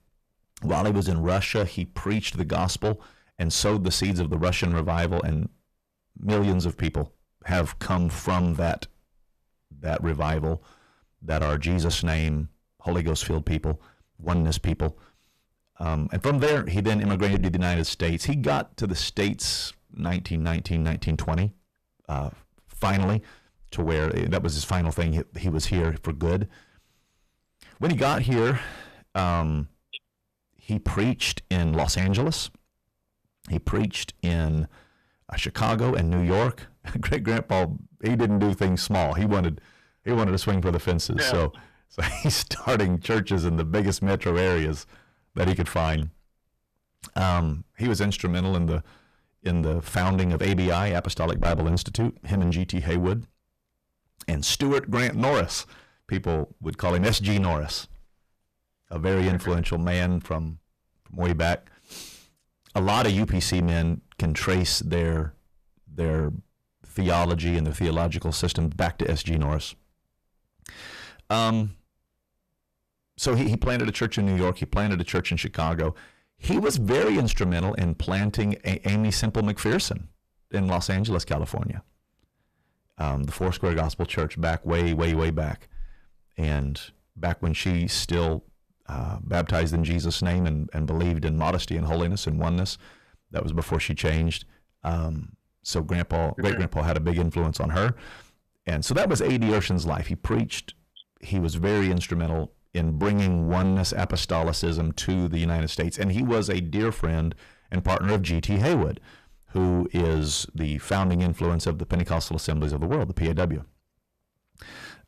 While he was in Russia, he preached the gospel and sowed the seeds of the russian revival and millions of people have come from that, that revival that are jesus name holy ghost filled people oneness people um, and from there he then immigrated to the united states he got to the states 1919 1920 uh, finally to where that was his final thing he, he was here for good when he got here um, he preached in los angeles he preached in uh, Chicago and New York. Great Grandpa, he didn't do things small. He wanted, he wanted to swing for the fences. Yeah. So, so he's starting churches in the biggest metro areas that he could find. Um, he was instrumental in the in the founding of ABI, Apostolic Bible Institute. Him and G.T. Haywood and Stuart Grant Norris. People would call him S.G. Norris, a very influential man from from way back. A lot of UPC men can trace their their theology and their theological system back to S. G. Norris. Um, so he he planted a church in New York. He planted a church in Chicago. He was very instrumental in planting a- Amy Simple McPherson in Los Angeles, California. Um, the Four Square Gospel Church back way way way back, and back when she still. Uh, baptized in Jesus' name and, and believed in modesty and holiness and oneness, that was before she changed. Um, so, grandpa, mm-hmm. great grandpa had a big influence on her, and so that was A. D. Urshan's life. He preached. He was very instrumental in bringing oneness apostolicism to the United States, and he was a dear friend and partner of G. T. Haywood, who is the founding influence of the Pentecostal Assemblies of the World, the PAW.